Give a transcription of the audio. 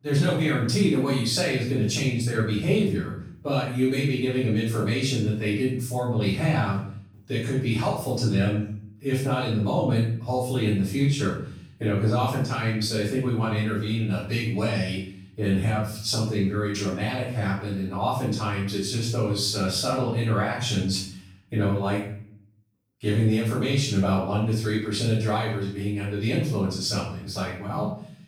There's no guarantee that what you say is going to change their behavior, but you may be giving them information that they didn't formally have that could be helpful to them, if not in the moment, hopefully in the future you know because oftentimes i think we want to intervene in a big way and have something very dramatic happen and oftentimes it's just those uh, subtle interactions you know like giving the information about one to three percent of drivers being under the influence of something it's like well